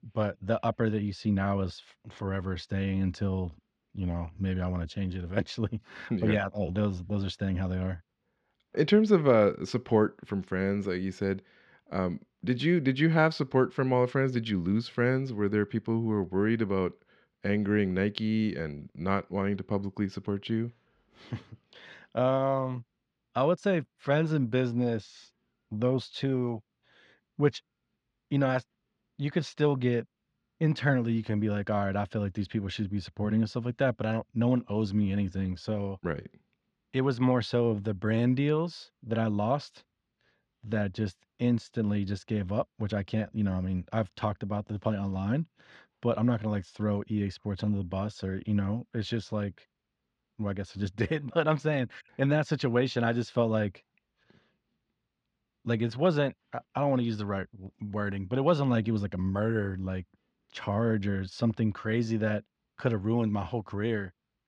but the upper that you see now is f- forever staying until you know, maybe I want to change it eventually. But yeah, yeah oh, those those are staying how they are. In terms of uh, support from friends, like you said, um, did you did you have support from all the friends? Did you lose friends? Were there people who were worried about angering Nike and not wanting to publicly support you? um, I would say friends and business, those two, which, you know, you could still get. Internally, you can be like, all right, I feel like these people should be supporting and stuff like that, but I don't, no one owes me anything. So, right. It was more so of the brand deals that I lost that just instantly just gave up, which I can't, you know, I mean, I've talked about the play online, but I'm not going to like throw EA Sports under the bus or, you know, it's just like, well, I guess I just did, but I'm saying in that situation, I just felt like, like it wasn't, I don't want to use the right wording, but it wasn't like it was like a murder, like, Charge or something crazy that could have ruined my whole career.